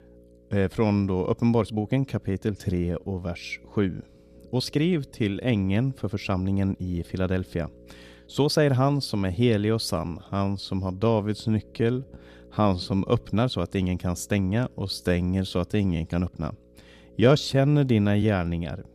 Från då Uppenbaringsboken kapitel 3 och vers 7 och skriv till ängen för församlingen i Philadelphia. Så säger han som är helig och sann, han som har Davids nyckel, han som öppnar så att ingen kan stänga och stänger så att ingen kan öppna. Jag känner dina gärningar.